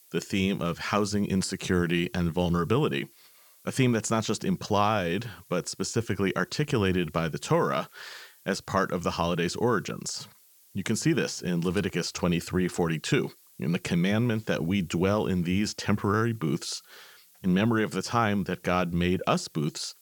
the theme of housing insecurity and vulnerability, a theme that's not just implied but specifically articulated by the Torah as part of the holiday's origins. You can see this in Leviticus 23:42. And the commandment that we dwell in these temporary booths in memory of the time that God made us booths